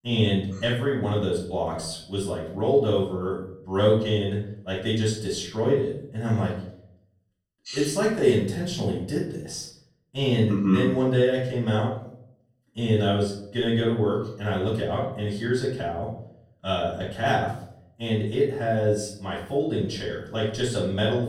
and every one of those blocks was like rolled over, broken, like they just destroyed it. And I'm like, it's like they intentionally did this. And mm-hmm. then one day I came out and I was going to go to work. And I look out and here's a cow, uh, a calf, and it has my folding chair, like just a metal